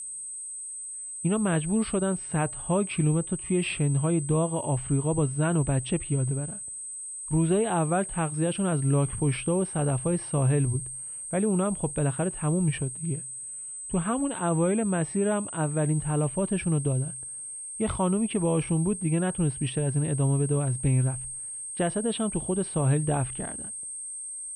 اینا مجبور شدن صدها کیلومتر توی شنهای داغ آفریقا با زن و بچه پیاده برن. روزای اول تغذیهشون از لاک پشتا و صدفهای ساحل بود ولی اونا هم خب بالاخره تموم می شد دیگه. تو همون اوایل مسیر هم اولین تلافاتشون رو دادن. یه خانومی که باهاشون بود دیگه نتونست بیشتر از این ادامه بده و از بین رفت. جسدش هم تو خود ساحل دفن کردند.